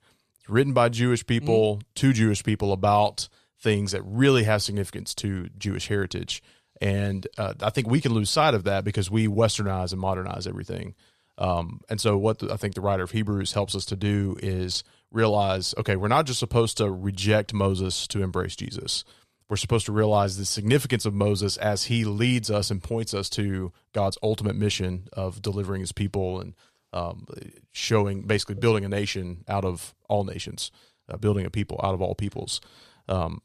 written by jewish people mm-hmm. to jewish people about things that really have significance to jewish heritage and uh, i think we can lose sight of that because we westernize and modernize everything um, and so, what the, I think the writer of Hebrews helps us to do is realize: okay, we're not just supposed to reject Moses to embrace Jesus. We're supposed to realize the significance of Moses as he leads us and points us to God's ultimate mission of delivering His people and um, showing, basically, building a nation out of all nations, uh, building a people out of all peoples. Um,